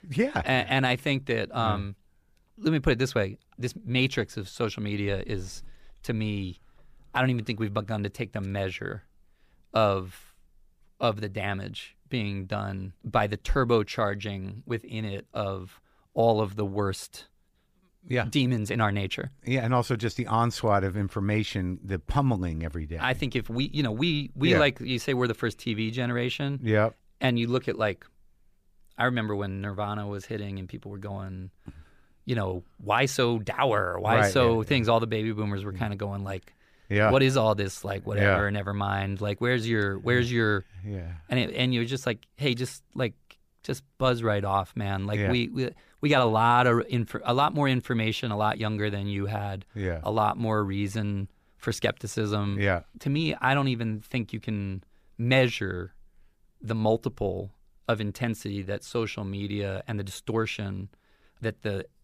Yeah. And, and I think that. Um, yeah. Let me put it this way: this matrix of social media is, to me, I don't even think we've begun to take the measure of of the damage being done by the turbocharging within it of all of the worst yeah. demons in our nature. Yeah, and also just the onslaught of information, the pummeling every day. I think if we, you know, we we yeah. like you say we're the first TV generation. Yeah, and you look at like, I remember when Nirvana was hitting and people were going. You know why so dour? Why right, so yeah, things? Yeah. All the baby boomers were yeah. kind of going like, yeah. "What is all this?" Like, whatever, yeah. never mind. Like, where's your, where's your, yeah? And it, and you're just like, "Hey, just like, just buzz right off, man." Like, yeah. we, we we got a lot of in a lot more information, a lot younger than you had, yeah. A lot more reason for skepticism. Yeah. To me, I don't even think you can measure the multiple of intensity that social media and the distortion that the